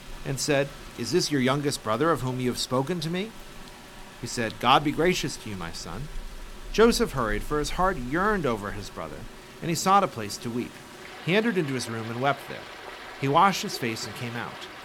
and said, Is this your youngest brother of whom you have spoken to me? He said, God be gracious to you, my son. Joseph hurried, for his heart yearned over his brother, and he sought a place to weep. He entered into his room and wept there. He washed his face and came out.